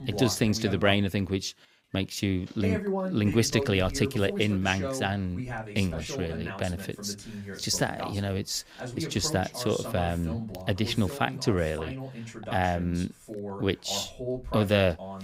it does things to the brain, I think, which makes you ling- linguistically articulate in Manx and English, really. It benefits it's just that, you know, it's, it's just that sort of um, additional factor, really, um, which other,